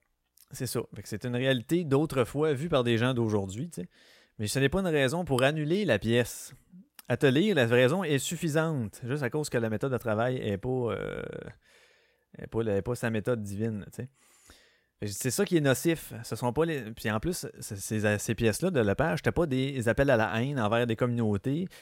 c'est ça fait que c'est une réalité d'autrefois vue par des gens d'aujourd'hui t'sais. mais ce n'est pas une raison pour annuler la pièce, à te lire la raison est suffisante, juste à cause que la méthode de travail n'est pas, euh, pas, pas sa méthode divine c'est ça qui est nocif ce sont pas les... Puis en plus c'est, c'est, c'est, ces pièces-là de la Lepage t'as pas des appels à la haine envers des communautés